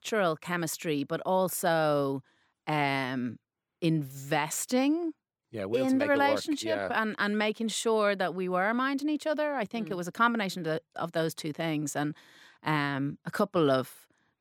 chemistry, but also um, investing yeah, in the relationship yeah. and, and making sure that we were minding each other. I think mm-hmm. it was a combination to, of those two things. And um, a, couple of,